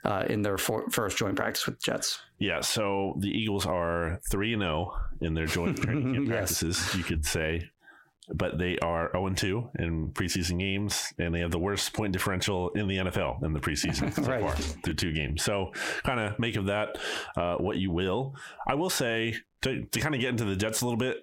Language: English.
uh, in their for, first joint practice with the Jets. Yeah, so the Eagles are three and zero in their joint training camp practices. You could say, but they are zero and two in preseason games, and they have the worst point differential in the NFL in the preseason so far through two games. So, kind of make of that uh, what you will. I will say to to kind of get into the Jets a little bit, uh,